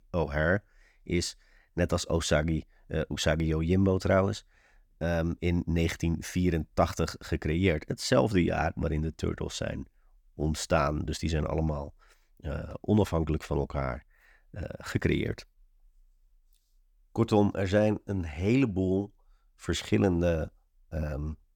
O'Hare is, net als Osagi uh, Yojimbo trouwens... Um, in 1984 gecreëerd. Hetzelfde jaar waarin de Turtles zijn ontstaan. Dus die zijn allemaal uh, onafhankelijk van elkaar uh, gecreëerd. Kortom, er zijn een heleboel... Verschillende um,